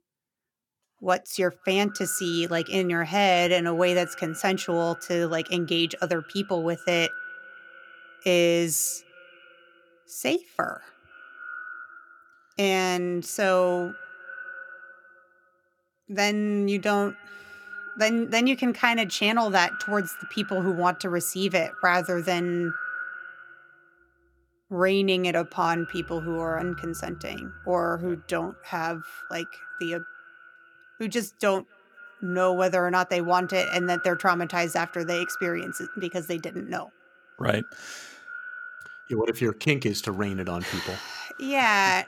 what's your fantasy like in your head in a way that's consensual to like engage other people with it is safer. And so then you don't. Then, then you can kind of channel that towards the people who want to receive it rather than raining it upon people who are unconsenting or who don't have, like, the who just don't know whether or not they want it and that they're traumatized after they experience it because they didn't know. Right. Yeah, what if your kink is to rain it on people? yeah.